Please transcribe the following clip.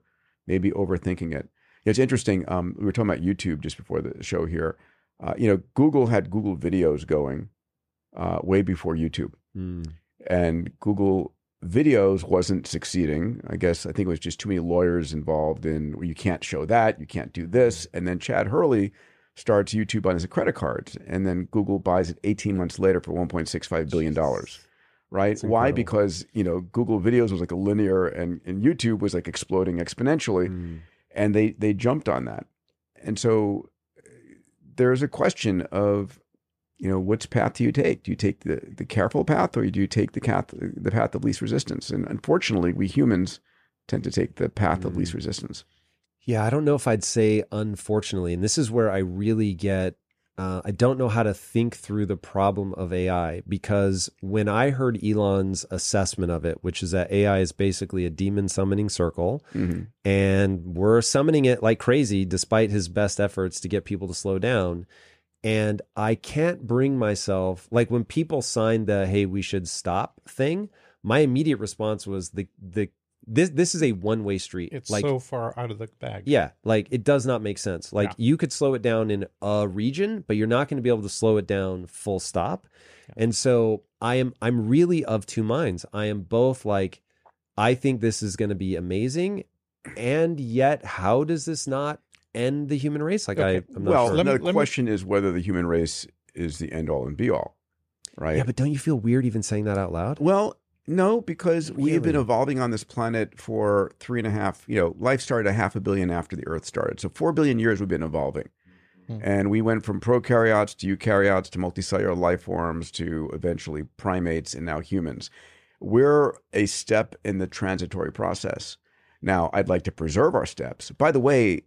maybe overthinking it. It's interesting. Um, we were talking about YouTube just before the show here. Uh, you know, Google had Google Videos going uh, way before YouTube, mm. and Google. Videos wasn't succeeding. I guess I think it was just too many lawyers involved in. You can't show that. You can't do this. And then Chad Hurley starts YouTube on his credit card, and then Google buys it eighteen months later for one point six five billion dollars. Right? Why? Because you know Google Videos was like a linear, and, and YouTube was like exploding exponentially, mm. and they they jumped on that. And so there is a question of you know which path do you take do you take the the careful path or do you take the the path of least resistance and unfortunately we humans tend to take the path mm. of least resistance yeah i don't know if i'd say unfortunately and this is where i really get uh, i don't know how to think through the problem of ai because when i heard elon's assessment of it which is that ai is basically a demon summoning circle mm-hmm. and we're summoning it like crazy despite his best efforts to get people to slow down and I can't bring myself, like when people signed the "Hey, we should stop" thing, my immediate response was the the this this is a one way street. It's like, so far out of the bag. Yeah, like it does not make sense. Like yeah. you could slow it down in a region, but you're not going to be able to slow it down full stop. Yeah. And so I am I'm really of two minds. I am both like I think this is going to be amazing, and yet how does this not? And the human race? Like, okay. I, I'm not well, sure. Well, the question me... is whether the human race is the end all and be all, right? Yeah, but don't you feel weird even saying that out loud? Well, no, because really? we have been evolving on this planet for three and a half, you know, life started a half a billion after the Earth started. So, four billion years we've been evolving. Hmm. And we went from prokaryotes to eukaryotes to multicellular life forms to eventually primates and now humans. We're a step in the transitory process. Now, I'd like to preserve our steps. By the way,